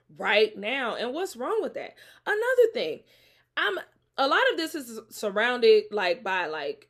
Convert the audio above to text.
right now. And what's wrong with that? Another thing, I'm. A lot of this is surrounded like by like